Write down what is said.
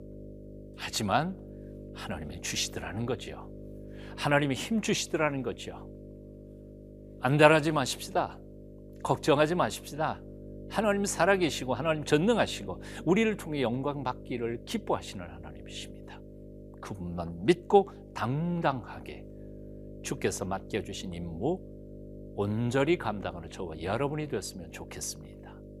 하지만, 하나님이 주시더라는 거죠. 하나님이 힘주시더라는 거죠. 안달하지 마십시다. 걱정하지 마십시다. 하나님 살아계시고, 하나님 전능하시고, 우리를 통해 영광 받기를 기뻐하시는 하나님이십니다. 그분만 믿고 당당하게 주께서 맡겨주신 임무, 온전히 감당하는 저와 여러분이 됐으면 좋겠습니다